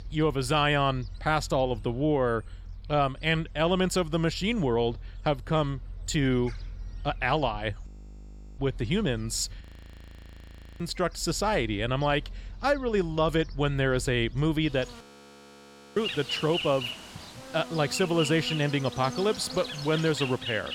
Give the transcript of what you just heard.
you have a Zion past all of the war, um, and elements of the machine world have come to a ally with the humans, reconstruct society. And I'm like, I really love it when there is a movie that root the trope of uh, like civilization-ending apocalypse, but when there's a repair,